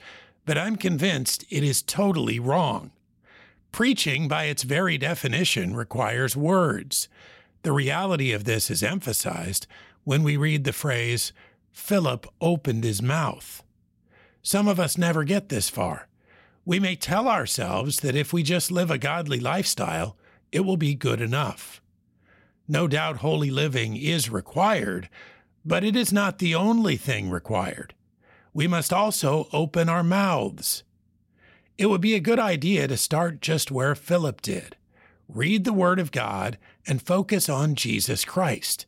but I'm convinced it is totally wrong Preaching by its very definition requires words the reality of this is emphasized when we read the phrase, Philip opened his mouth. Some of us never get this far. We may tell ourselves that if we just live a godly lifestyle, it will be good enough. No doubt holy living is required, but it is not the only thing required. We must also open our mouths. It would be a good idea to start just where Philip did. Read the word of God and focus on Jesus Christ.